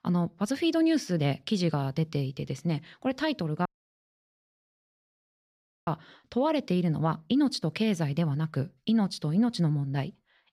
あのバズフィードニュースで記事が出ていてですねこれタイトルが「問われているのは命と経済ではなく命と命の問題